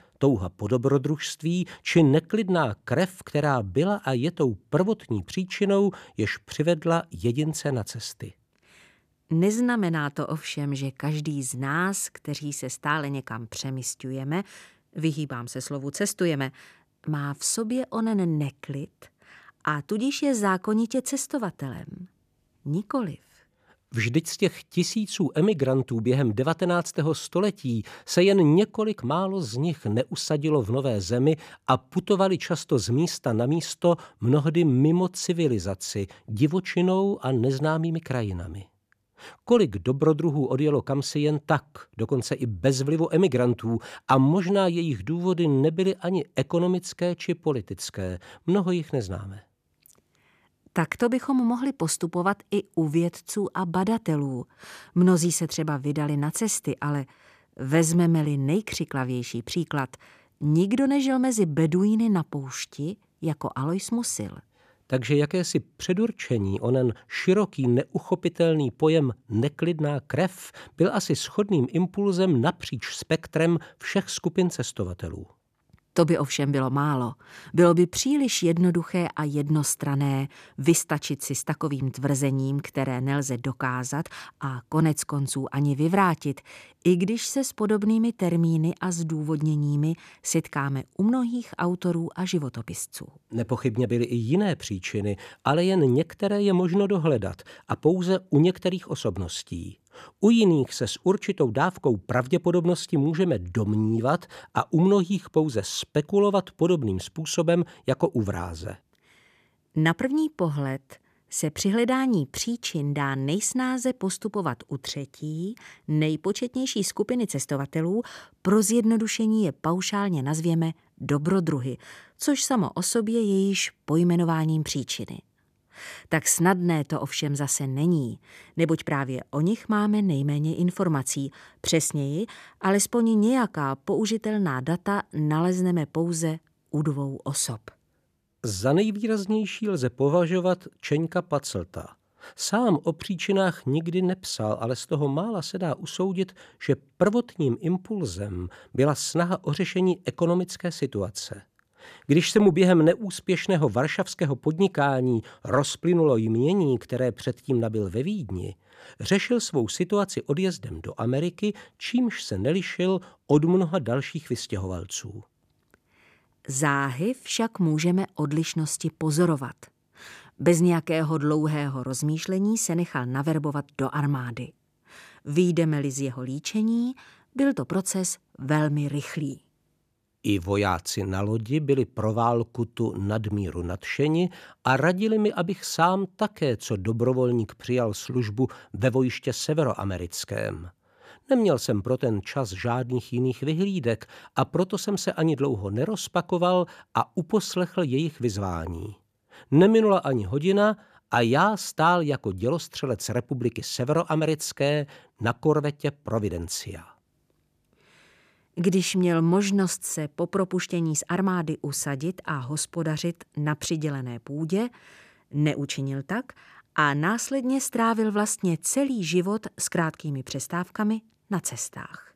touha po dobrodružství, či neklidná krev, která byla a je tou prvotní příčinou, jež přivedla jedince na cesty. Neznamená to ovšem, že každý z nás, kteří se stále někam přemysťujeme, vyhýbám se slovu cestujeme, má v sobě onen neklid a tudíž je zákonitě cestovatelem. Nikoliv. Vždyť z těch tisíců emigrantů během 19. století se jen několik málo z nich neusadilo v nové zemi a putovali často z místa na místo mnohdy mimo civilizaci, divočinou a neznámými krajinami. Kolik dobrodruhů odjelo kam si jen tak, dokonce i bez vlivu emigrantů, a možná jejich důvody nebyly ani ekonomické či politické, mnoho jich neznáme. Takto bychom mohli postupovat i u vědců a badatelů. Mnozí se třeba vydali na cesty, ale vezmeme-li nejkřiklavější příklad. Nikdo nežil mezi beduíny na poušti jako Alois Musil. Takže jakési předurčení onen široký neuchopitelný pojem neklidná krev byl asi schodným impulzem napříč spektrem všech skupin cestovatelů. To by ovšem bylo málo. Bylo by příliš jednoduché a jednostrané vystačit si s takovým tvrzením, které nelze dokázat a konec konců ani vyvrátit, i když se s podobnými termíny a zdůvodněními setkáme u mnohých autorů a životopisců. Nepochybně byly i jiné příčiny, ale jen některé je možno dohledat a pouze u některých osobností. U jiných se s určitou dávkou pravděpodobnosti můžeme domnívat a u mnohých pouze spekulovat podobným způsobem jako u vráze. Na první pohled se při hledání příčin dá nejsnáze postupovat u třetí, nejpočetnější skupiny cestovatelů, pro zjednodušení je paušálně nazvěme dobrodruhy, což samo o sobě je již pojmenováním příčiny. Tak snadné to ovšem zase není. Neboť právě o nich máme nejméně informací. Přesněji, alespoň nějaká použitelná data nalezneme pouze u dvou osob. Za nejvýraznější lze považovat Čeňka Pacelta. Sám o příčinách nikdy nepsal, ale z toho mála se dá usoudit, že prvotním impulzem byla snaha o řešení ekonomické situace. Když se mu během neúspěšného varšavského podnikání rozplynulo jmění, které předtím nabil ve Vídni, řešil svou situaci odjezdem do Ameriky, čímž se nelišil od mnoha dalších vystěhovalců. Záhy však můžeme odlišnosti pozorovat. Bez nějakého dlouhého rozmýšlení se nechal naverbovat do armády. Výjdeme-li z jeho líčení, byl to proces velmi rychlý. I vojáci na lodi byli pro válku tu nadmíru nadšeni a radili mi, abych sám také, co dobrovolník, přijal službu ve vojiště severoamerickém. Neměl jsem pro ten čas žádných jiných vyhlídek a proto jsem se ani dlouho nerozpakoval a uposlechl jejich vyzvání. Neminula ani hodina a já stál jako dělostřelec Republiky severoamerické na korvetě Providencia. Když měl možnost se po propuštění z armády usadit a hospodařit na přidělené půdě, neučinil tak a následně strávil vlastně celý život s krátkými přestávkami na cestách.